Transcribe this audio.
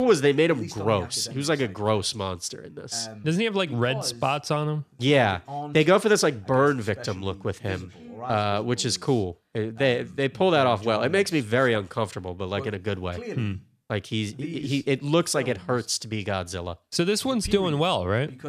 was they made him gross. He was like a gross monster in this. Doesn't he have like red spots on him? Yeah, they go for this like burn victim look with him, uh, which is cool. They they pull that off well. It makes me very uncomfortable, but like in a good way. Mm. Like he's he it looks like it hurts to be Godzilla. So this one's doing well, right?